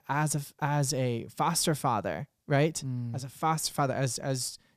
as a, as a foster father, right? Mm. As a foster father, as as